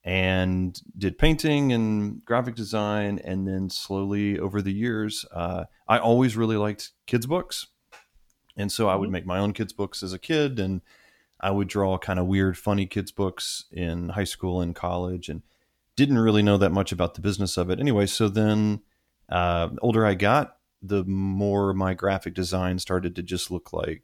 And did painting and graphic design. And then slowly over the years, uh, I always really liked kids' books. And so I would make my own kids' books as a kid. And I would draw kind of weird, funny kids' books in high school and college and didn't really know that much about the business of it. Anyway, so then. Uh, the older i got, the more my graphic design started to just look